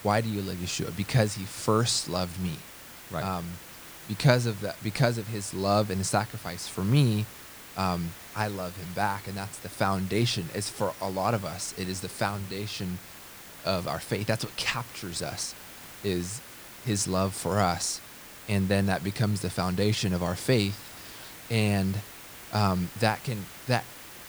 why do you love Yeshua? Because he first loved me, right. Um, because of that, because of his love and his sacrifice for me, um, I love him back. And that's the foundation. is for a lot of us. It is the foundation of our faith. That's what captures us is his love for us. And then that becomes the foundation of our faith. And um that can that